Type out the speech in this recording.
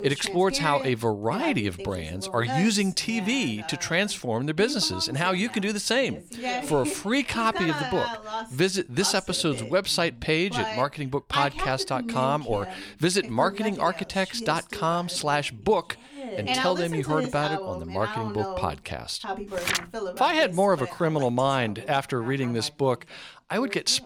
It explores how a variety of brands are using TV to transform their businesses and how you can do the same for a free copy of the book visit this episode's website page at marketingbookpodcast.com or visit marketingarchitects.com/book and tell them you heard about it on the marketing book podcast if i had more of a criminal mind after reading this book i would get